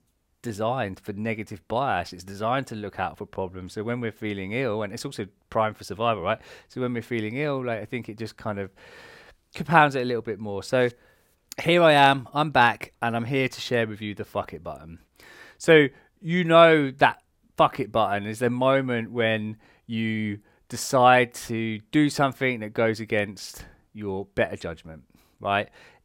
designed for negative bias it's designed to look out for problems so when we're feeling ill and it's also prime for survival right so when we're feeling ill like i think it just kind of compounds it a little bit more so here i am i'm back and i'm here to share with you the fuck it button so you know that fuck it button is the moment when you decide to do something that goes against your better judgment right